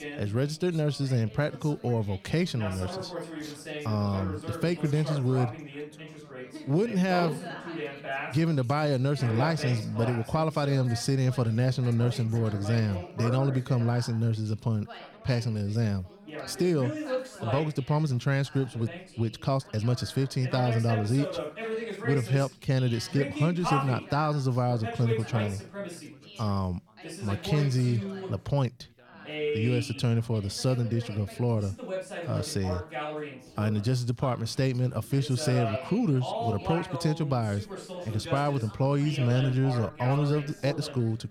as registered nurses and practical or vocational nurses. Um, the fake credentials would wouldn't have given the buyer a nursing license, but it would qualify them to sit in for the National Nursing Board exam. They'd only become licensed nurses upon. Passing the exam. Still, the bogus diplomas and transcripts, with which cost as much as $15,000 each, would have helped candidates skip hundreds, if not thousands, of hours of clinical training. Mackenzie um, LaPointe, the U.S. Attorney for the Southern District of Florida, uh, said. In the Justice Department statement, officials said recruiters would approach potential buyers and conspire with employees, managers, or owners of the, at the school to